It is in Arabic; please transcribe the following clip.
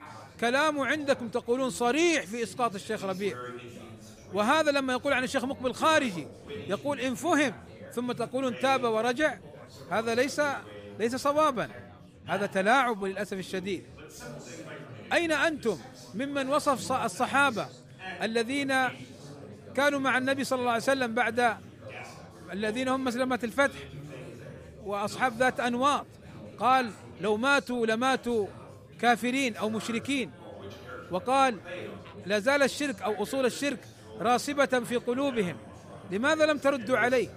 كلامه عندكم تقولون صريح في إسقاط الشيخ ربيع وهذا لما يقول عن الشيخ مقبل خارجي يقول إن فهم ثم تقولون تاب ورجع هذا ليس ليس صوابا هذا تلاعب للأسف الشديد أين أنتم ممن وصف الصحابة الذين كانوا مع النبي صلى الله عليه وسلم بعد الذين هم مسلمة الفتح وأصحاب ذات أنواط قال لو ماتوا لماتوا كافرين أو مشركين وقال لازال الشرك أو أصول الشرك راسبة في قلوبهم لماذا لم تردوا عليه